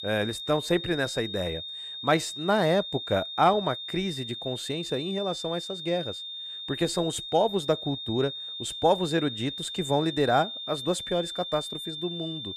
Eles estão sempre nessa ideia. Mas na época, há uma crise de consciência em relação a essas guerras. Porque são os povos da cultura, os povos eruditos que vão liderar as duas piores catástrofes do mundo.